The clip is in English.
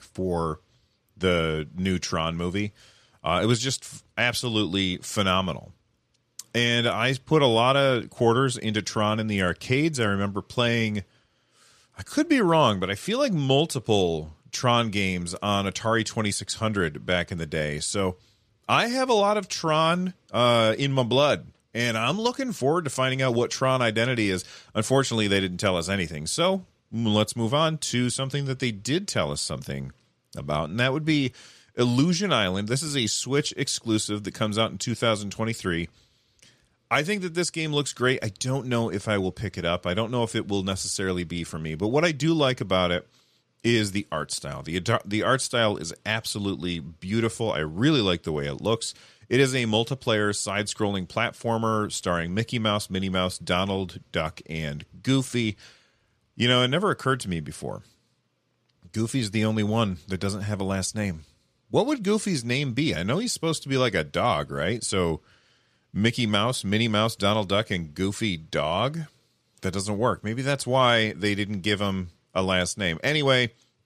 for the new Tron movie. Uh, it was just absolutely phenomenal. And I put a lot of quarters into Tron in the arcades. I remember playing, I could be wrong, but I feel like multiple. Tron games on Atari 2600 back in the day. So I have a lot of Tron uh, in my blood, and I'm looking forward to finding out what Tron identity is. Unfortunately, they didn't tell us anything. So let's move on to something that they did tell us something about, and that would be Illusion Island. This is a Switch exclusive that comes out in 2023. I think that this game looks great. I don't know if I will pick it up, I don't know if it will necessarily be for me. But what I do like about it is the art style. The the art style is absolutely beautiful. I really like the way it looks. It is a multiplayer side-scrolling platformer starring Mickey Mouse, Minnie Mouse, Donald Duck, and Goofy. You know, it never occurred to me before. Goofy's the only one that doesn't have a last name. What would Goofy's name be? I know he's supposed to be like a dog, right? So Mickey Mouse, Minnie Mouse, Donald Duck, and Goofy Dog? That doesn't work. Maybe that's why they didn't give him a last name. Anyway,